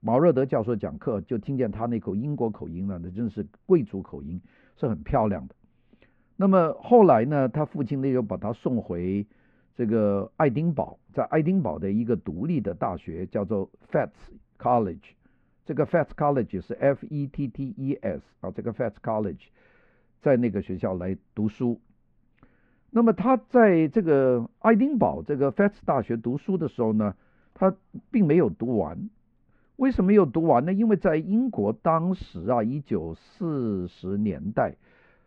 毛热德教授讲课，就听见他那口英国口音了，那真是贵族口音，是很漂亮的。那么后来呢，他父亲呢又把他送回这个爱丁堡，在爱丁堡的一个独立的大学叫做 f e t s College，这个 f e t s College 是 F-E-T-T-E-S 啊，这个 f e t s College 在那个学校来读书。那么他在这个爱丁堡这个 f e t s 大学读书的时候呢。他并没有读完，为什么没有读完呢？因为在英国当时啊，一九四十年代